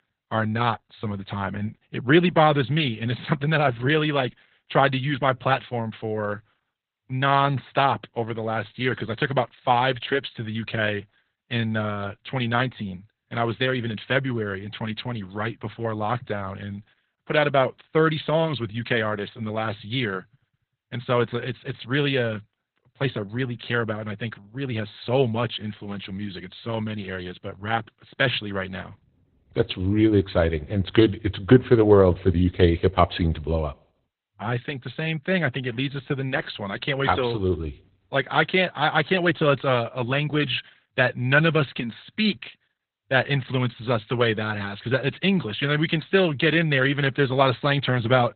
are not some of the time, and it really bothers me. And it's something that I've really like tried to use my platform for non-stop over the last year because I took about 5 trips to the UK in uh, 2019 and I was there even in February in 2020 right before lockdown and put out about 30 songs with UK artists in the last year and so it's it's it's really a place I really care about and I think really has so much influential music in so many areas but rap especially right now that's really exciting and it's good it's good for the world for the UK hip hop scene to blow up I think the same thing. I think it leads us to the next one. I can't wait till absolutely like I can't. I, I can't wait till it's a, a language that none of us can speak that influences us the way that has because it's English. You know, like, we can still get in there even if there's a lot of slang terms about